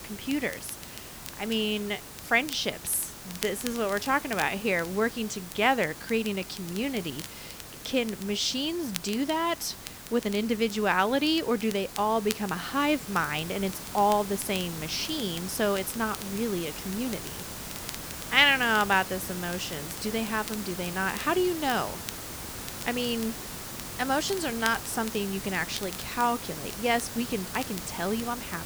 computers. I mean, friendships. This is what we're talking about here. Working together, creating a community. Can machines do that with an individuality, or do they all become a hive mind and it's all the same machine? So it's not really a community. I don't know about this emotions. Do they have them? Do they not? How do you know? I mean, emotions are not something you can actually calculate yes we can I can tell you I'm